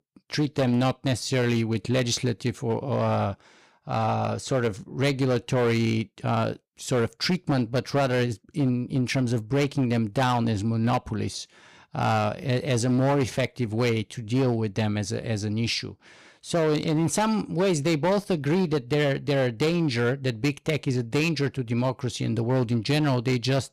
treat them not necessarily with legislative or or, uh, uh, sort of regulatory uh, sort of treatment, but rather in in terms of breaking them down as monopolies uh, as a more effective way to deal with them as as an issue. So, and in some ways, they both agree that there, there are danger, that big tech is a danger to democracy and the world in general. They just